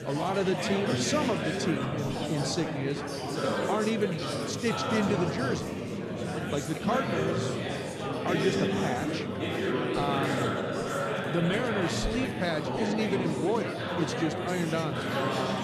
A lot of the team, or some of the team in, insignias, aren't even stitched into the jersey. Like the Cardinals are just a patch. Um, the Mariners sleeve patch isn't even embroidered, it's just ironed on there.